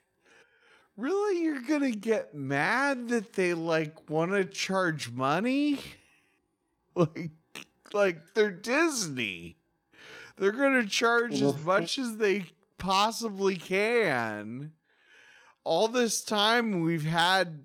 really, you're going to get mad that they like want to charge money. Like, like they're disney they're going to charge as much as they possibly can all this time we've had